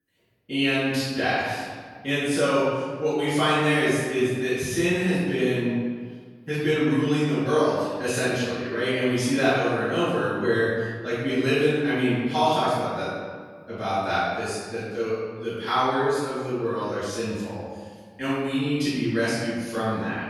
and death and so what we find there is is that sin has been has been ruling the world essentially right and we see that over and over where like we live in i mean paul talks about that about that this that the the powers of the world are sinful and we need to be rescued from that